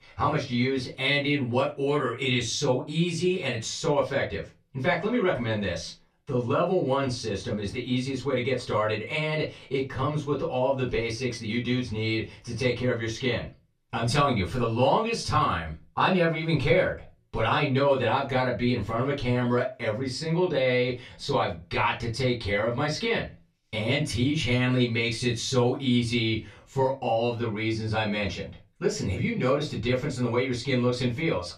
how much to use, and in what order. It is so easy and it's so effective. In fact, let me recommend this the level one system is the easiest way to get started and it comes with all of the basics that you dudes need to take care of your skin i'm telling you for the longest time i never even cared but i know that i've got to be in front of a camera every single day so i've got to take care of my skin and Tiege hanley makes it so easy for all of the reasons i mentioned listen have you noticed a difference in the way your skin looks and feels